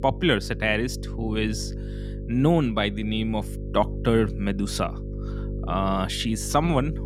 popular satirist who is known by the name of Dr Medusa uh, she's someone